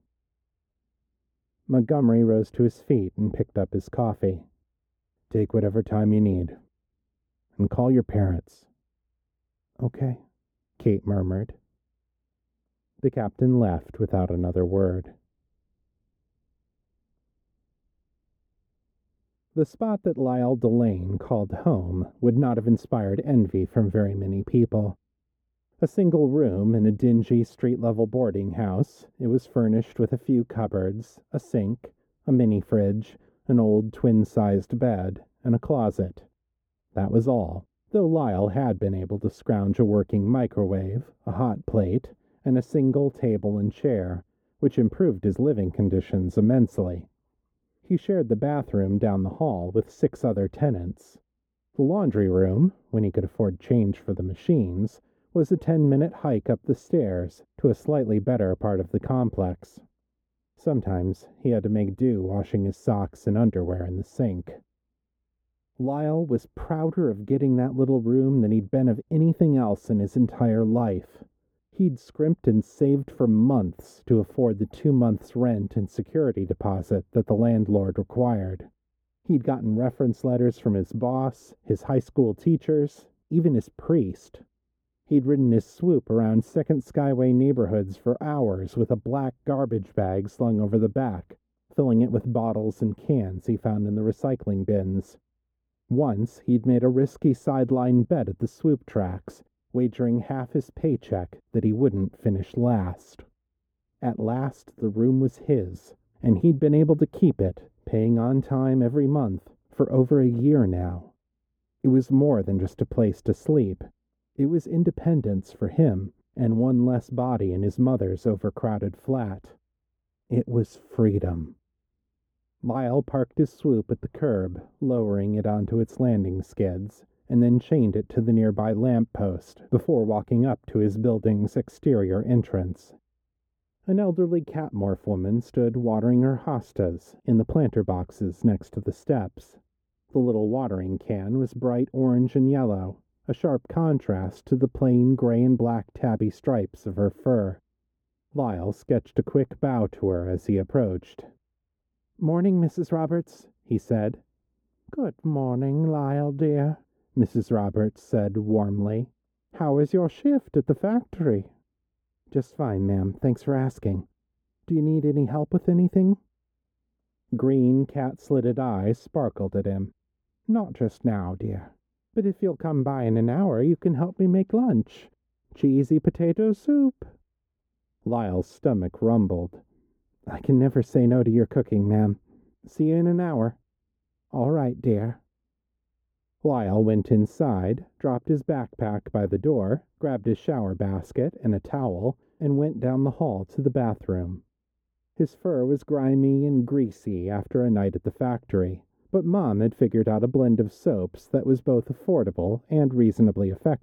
Montgomery rose to his feet and picked up his coffee. Take whatever time you need. And call your parents. Okay, Kate murmured. The captain left without another word. The spot that Lyle Delane called home would not have inspired envy from very many people. A single room in a dingy street level boarding house, it was furnished with a few cupboards, a sink, a mini fridge. An old twin sized bed, and a closet. That was all, though Lyle had been able to scrounge a working microwave, a hot plate, and a single table and chair, which improved his living conditions immensely. He shared the bathroom down the hall with six other tenants. The laundry room, when he could afford change for the machines, was a ten minute hike up the stairs to a slightly better part of the complex. Sometimes he had to make do washing his socks and underwear in the sink. Lyle was prouder of getting that little room than he'd been of anything else in his entire life. He'd scrimped and saved for months to afford the two months' rent and security deposit that the landlord required. He'd gotten reference letters from his boss, his high school teachers, even his priest. He'd ridden his swoop around Second Skyway neighborhoods for hours with a black garbage bag slung over the back, filling it with bottles and cans he found in the recycling bins. Once he'd made a risky sideline bet at the swoop tracks, wagering half his paycheck that he wouldn't finish last. At last the room was his, and he'd been able to keep it, paying on time every month, for over a year now. It was more than just a place to sleep. It was independence for him and one less body in his mother's overcrowded flat. It was freedom. Lyle parked his swoop at the curb, lowering it onto its landing skids, and then chained it to the nearby lamp post before walking up to his building's exterior entrance. An elderly catmorph woman stood watering her hostas in the planter boxes next to the steps. The little watering can was bright orange and yellow. A sharp contrast to the plain gray and black tabby stripes of her fur. Lyle sketched a quick bow to her as he approached. Morning, Mrs. Roberts, he said. Good morning, Lyle dear, Mrs. Roberts said warmly. How is your shift at the factory? Just fine, ma'am, thanks for asking. Do you need any help with anything? Green cat slitted eyes sparkled at him. Not just now, dear. But if you'll come by in an hour, you can help me make lunch. Cheesy potato soup. Lyle's stomach rumbled. I can never say no to your cooking, ma'am. See you in an hour. All right, dear. Lyle went inside, dropped his backpack by the door, grabbed his shower basket and a towel, and went down the hall to the bathroom. His fur was grimy and greasy after a night at the factory. But Mom had figured out a blend of soaps that was both affordable and reasonably